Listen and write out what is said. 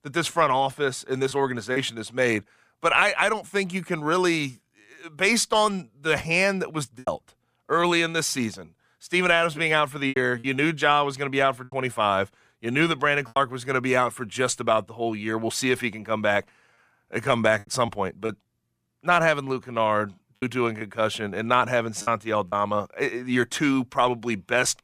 that this front office and this organization has made. But I, I don't think you can really, based on the hand that was dealt. Early in this season, Steven Adams being out for the year, you knew Ja was going to be out for twenty five. You knew that Brandon Clark was going to be out for just about the whole year. We'll see if he can come back. Come back at some point, but not having Luke Kennard due to a concussion and not having Santi Aldama, your two probably best